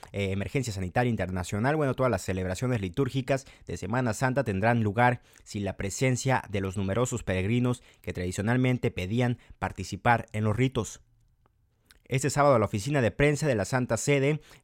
eh, emergencia sanitaria internacional, bueno, todas las celebraciones litúrgicas de Semana Santa tendrán lugar sin la presencia de los numerosos peregrinos que tradicionalmente pedían participar en los ritos. Este sábado la oficina de prensa de la Santa Sede